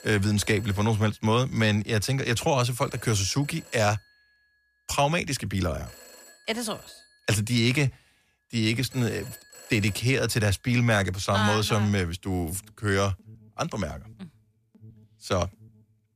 på nogen som helst måde, men jeg tænker, jeg tror også, at folk, der kører Suzuki, er pragmatiske er. Ja, det tror jeg også. Altså, de er ikke, de er ikke sådan dedikeret til deres bilmærke på samme ah, måde, nej. som hvis du kører andre mærker. Så